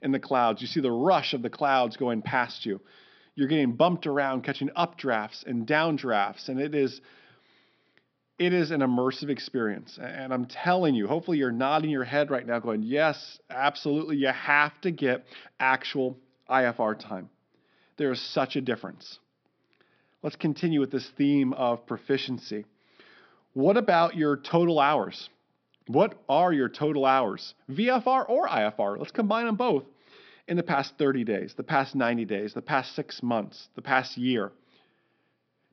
in the clouds. You see the rush of the clouds going past you, you're getting bumped around, catching updrafts and downdrafts, and it is. It is an immersive experience. And I'm telling you, hopefully, you're nodding your head right now, going, Yes, absolutely, you have to get actual IFR time. There is such a difference. Let's continue with this theme of proficiency. What about your total hours? What are your total hours, VFR or IFR? Let's combine them both. In the past 30 days, the past 90 days, the past six months, the past year,